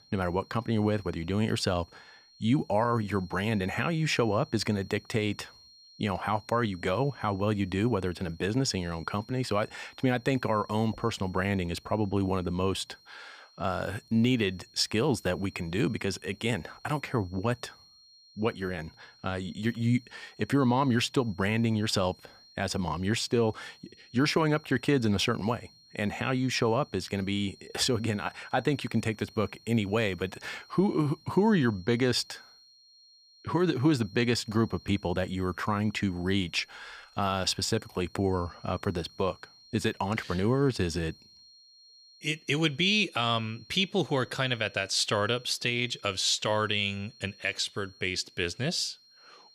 no matter what company you're with, whether you're doing it yourself. You are your brand, and how you show up is going to dictate you know, how far you go, how well you do, whether it's in a business, in your own company. So, I, to me, I think our own personal branding is probably one of the most uh, needed skills that we can do because, again, I don't care what, what you're in. Uh, you, you, if you're a mom, you're still branding yourself as a mom, you're, still, you're showing up to your kids in a certain way and how you show up is going to be so again i, I think you can take this book anyway but who, who are your biggest who, are the, who is the biggest group of people that you are trying to reach uh, specifically for uh, for this book is it entrepreneurs is it it, it would be um, people who are kind of at that startup stage of starting an expert based business